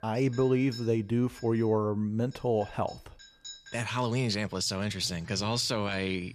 I believe they do for your mental health. That Halloween example is so interesting because also I,